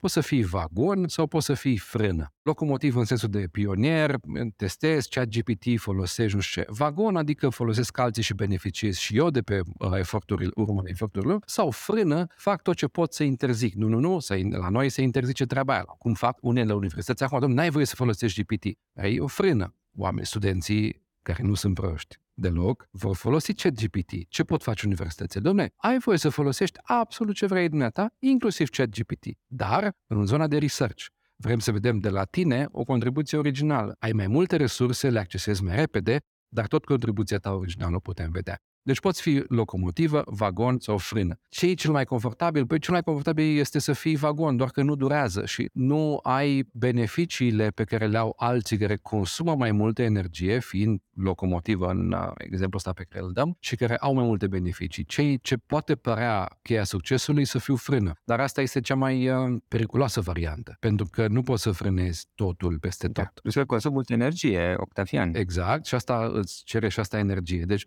să fii vagon sau poți să fii frână. Locomotiv în sensul de pionier, testez cea GPT, folosești ce. vagon, adică folosesc alții și beneficiezi și eu de pe urmării uh, eforturilor, eforturile, sau frână, fac tot ce pot să interzic. Nu, nu, nu, la noi se interzice treaba aia. Cum fac unele universități? Acum, nu n-ai voie să folosești GPT. Ai o frână. Oameni, studenții care nu sunt proști deloc, vor folosi ChatGPT. Ce pot face universitățile? Dom'le, ai voie să folosești absolut ce vrei din ta, inclusiv ChatGPT, dar în zona de research. Vrem să vedem de la tine o contribuție originală. Ai mai multe resurse, le accesezi mai repede, dar tot contribuția ta originală o putem vedea. Deci poți fi locomotivă, vagon sau frână. Ce e cel mai confortabil? Păi cel mai confortabil este să fii vagon, doar că nu durează și nu ai beneficiile pe care le au alții, care consumă mai multă energie, fiind locomotivă, în exemplu ăsta pe care îl dăm, și care au mai multe beneficii. Cei ce poate părea cheia a succesului să fiu frână. Dar asta este cea mai periculoasă variantă, pentru că nu poți să frânezi totul peste tot. Da. Deci că consumă multă energie, Octavian. Exact, și asta îți cere și asta energie. Deci,